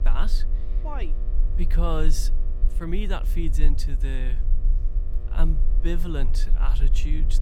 that. Why? Because for me that feeds into the ambivalent attitude